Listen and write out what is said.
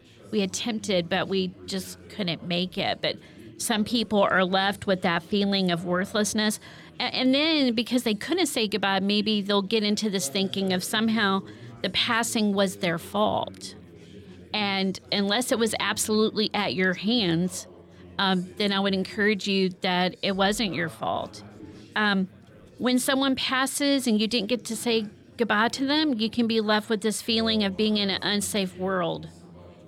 we attempted, but we just couldn't make it. But some people are left with that feeling of worthlessness, and, and then because they couldn't say goodbye, maybe they'll get into this thinking of somehow the passing was their fault. And unless it was absolutely at your hands, um, then I would encourage you that it wasn't your fault. Um, when someone passes and you didn't get to say goodbye to them, you can be left with this feeling of being in an unsafe world.